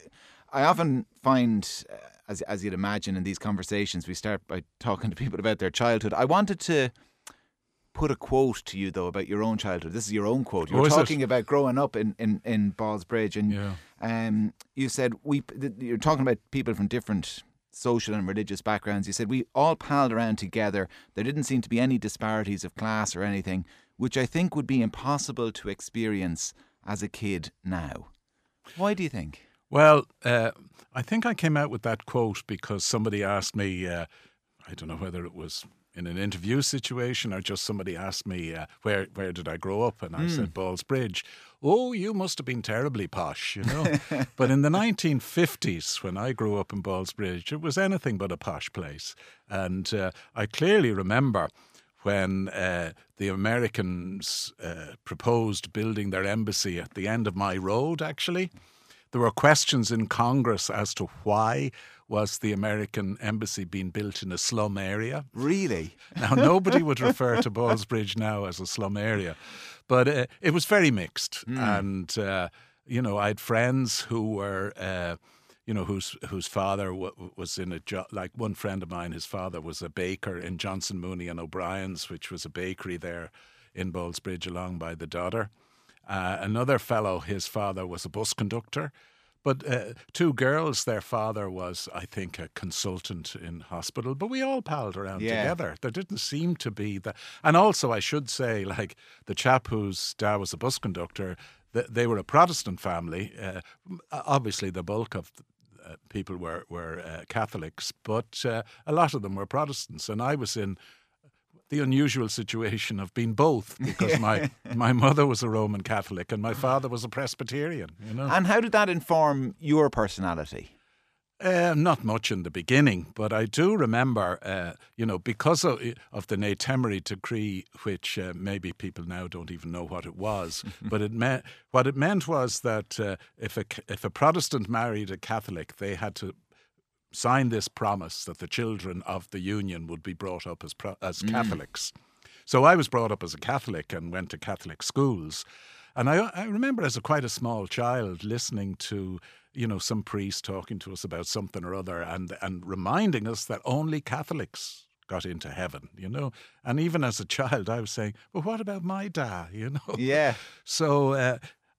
I often find, as as you'd imagine, in these conversations, we start by talking to people about their childhood. I wanted to, Put a quote to you though about your own childhood. This is your own quote. You were oh, talking it? about growing up in in, in Bridge, and yeah. um, you said, we. You're talking about people from different social and religious backgrounds. You said, We all palled around together. There didn't seem to be any disparities of class or anything, which I think would be impossible to experience as a kid now. Why do you think? Well, uh, I think I came out with that quote because somebody asked me, uh, I don't know whether it was. In an interview situation or just somebody asked me, uh, where, where did I grow up? And I mm. said, Balls Bridge. Oh, you must have been terribly posh, you know. but in the 1950s, when I grew up in Balls Bridge, it was anything but a posh place. And uh, I clearly remember when uh, the Americans uh, proposed building their embassy at the end of my road, actually. There were questions in Congress as to why. Was the American embassy being built in a slum area? Really? Now nobody would refer to Ballsbridge now as a slum area, but uh, it was very mixed. Mm. And uh, you know, I had friends who were, uh, you know, whose, whose father was in a job. Like one friend of mine, his father was a baker in Johnson, Mooney, and O'Brien's, which was a bakery there in Bowles Bridge along by the daughter. Uh, another fellow, his father was a bus conductor. But uh, two girls, their father was, I think, a consultant in hospital, but we all palled around yeah. together. There didn't seem to be that. And also, I should say, like the chap whose dad was a bus conductor, they were a Protestant family. Uh, obviously, the bulk of the people were, were uh, Catholics, but uh, a lot of them were Protestants. And I was in. The unusual situation of being both, because my my mother was a Roman Catholic and my father was a Presbyterian. You know? And how did that inform your personality? Uh, not much in the beginning, but I do remember, uh, you know, because of, of the Nae decree, which uh, maybe people now don't even know what it was, but it meant what it meant was that uh, if a, if a Protestant married a Catholic, they had to. Signed this promise that the children of the union would be brought up as pro- as Catholics, mm. so I was brought up as a Catholic and went to Catholic schools, and I, I remember as a quite a small child listening to you know some priest talking to us about something or other and and reminding us that only Catholics got into heaven, you know, and even as a child I was saying, well, what about my dad, you know? Yeah. So. Uh,